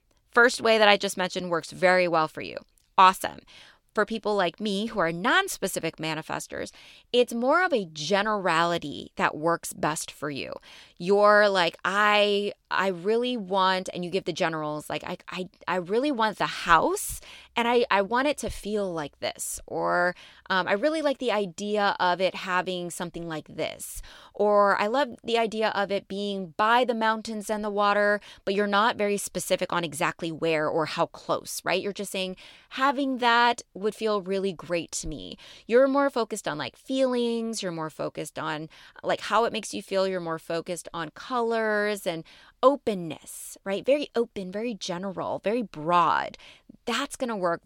first way that I just mentioned works very well for you. Awesome. For people like me who are non-specific manifestors, it's more of a generality that works best for you. You're like I. I really want, and you give the generals, like, I I, I really want the house and I, I want it to feel like this. Or um, I really like the idea of it having something like this. Or I love the idea of it being by the mountains and the water, but you're not very specific on exactly where or how close, right? You're just saying, having that would feel really great to me. You're more focused on like feelings, you're more focused on like how it makes you feel, you're more focused on colors and. Openness, right? Very open, very general, very broad. That's going to work